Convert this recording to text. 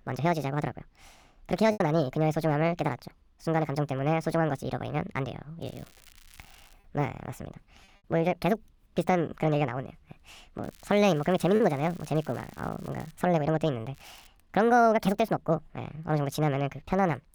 먼저 헤어지자고 하더라고요. 그렇게 헤어지고 나니 그녀의 소중함을 깨달았죠. 순간의 감정 때문에 소중한 것을 잃어버리면 안 돼요. 이유 네, 맞습니다. 뭐 이제 계속 비슷한 그런 얘기가 나오네요. 뭐 설레임 뭐 그런 게 재밌는 거잖아요. 뭐 재밌고 막어 뭔가 설레고 이런 것도 있는데 그런 거가 계속 될 수는 없고 예, 어느 정도 지나면은 그 편안함